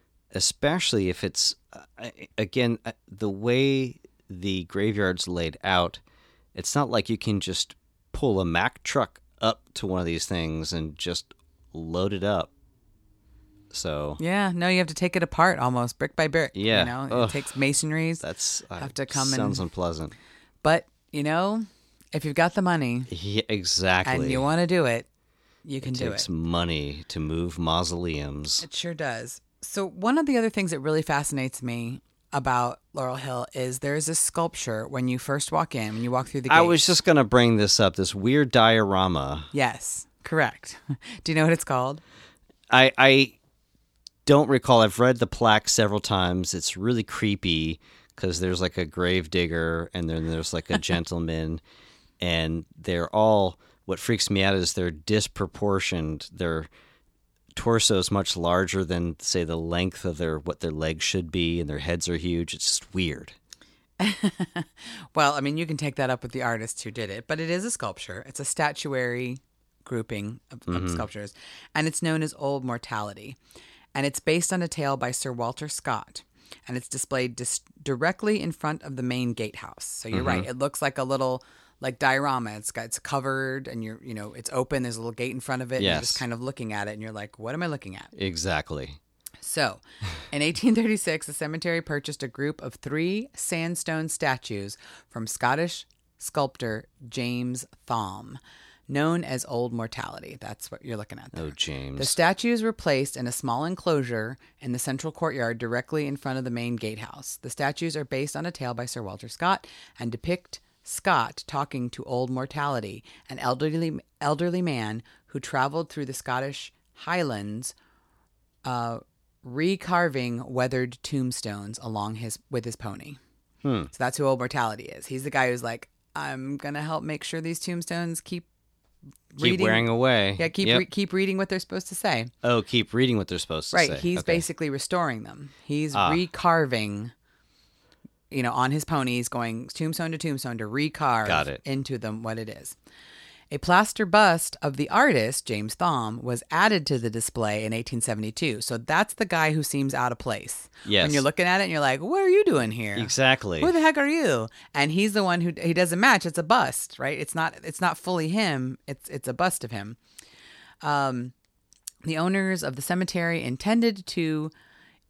especially if it's again the way the graveyards laid out, it's not like you can just pull a Mack truck up to one of these things and just load it up. So yeah, no, you have to take it apart almost brick by brick. Yeah, you know? it Ugh. takes masonries. That's have uh, to come. Sounds and, unpleasant. But you know, if you've got the money, yeah, exactly, and you want to do it. You can it do it. Takes money to move mausoleums. It sure does. So one of the other things that really fascinates me about Laurel Hill is there is a sculpture when you first walk in when you walk through the gate. I was just going to bring this up. This weird diorama. Yes, correct. do you know what it's called? I I don't recall. I've read the plaque several times. It's really creepy because there's like a grave digger and then there's like a gentleman and they're all. What freaks me out is they're disproportioned. Their torso is much larger than, say, the length of their what their legs should be, and their heads are huge. It's just weird. well, I mean, you can take that up with the artist who did it, but it is a sculpture. It's a statuary grouping of, mm-hmm. of sculptures, and it's known as Old Mortality. And it's based on a tale by Sir Walter Scott, and it's displayed dis- directly in front of the main gatehouse. So you're mm-hmm. right. It looks like a little like diorama it's, got, it's covered and you're you know it's open there's a little gate in front of it yes. and you're just kind of looking at it and you're like what am i looking at exactly so in eighteen thirty six the cemetery purchased a group of three sandstone statues from scottish sculptor james thom known as old mortality that's what you're looking at there Oh, james the statues were placed in a small enclosure in the central courtyard directly in front of the main gatehouse the statues are based on a tale by sir walter scott and depict. Scott talking to Old Mortality, an elderly elderly man who traveled through the Scottish Highlands, uh, re-carving weathered tombstones along his with his pony. Hmm. So that's who Old Mortality is. He's the guy who's like, "I'm gonna help make sure these tombstones keep reading. keep wearing away. Yeah, keep yep. re- keep reading what they're supposed to say. Oh, keep reading what they're supposed to right. say. Right. He's okay. basically restoring them. He's uh. re-carving you know on his ponies going tombstone to tombstone to re-carve Got it. into them what it is a plaster bust of the artist james thom was added to the display in 1872 so that's the guy who seems out of place Yes. and you're looking at it and you're like what are you doing here exactly who the heck are you and he's the one who he doesn't match it's a bust right it's not it's not fully him it's it's a bust of him um the owners of the cemetery intended to